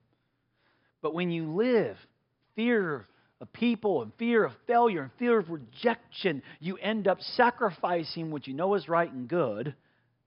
But when you live fear of people and fear of failure and fear of rejection, you end up sacrificing what you know is right and good.